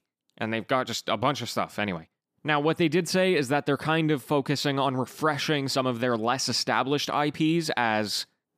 And they've got just a bunch of stuff, anyway. Now, what they did say is that they're kind of focusing on refreshing some of their less established IPs as